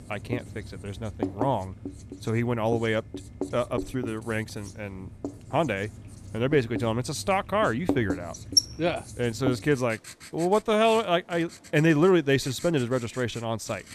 I can't fix it. There's nothing wrong." So he went all the way up, t- uh, up through the ranks and and Hyundai. And they're basically telling him it's a stock car. You figure it out. Yeah. And so this kid's like, "Well, what the hell?" Like, I and they literally they suspended his registration on site.